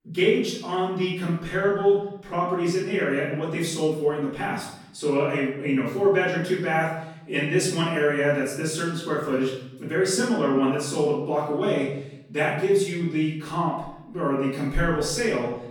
gauged on the comparable properties in the area and what they've sold for in the past so a, a you know four bedroom two bath in this one area that's this certain square footage a very similar one that's sold a block away that gives you the comp or the comparable sale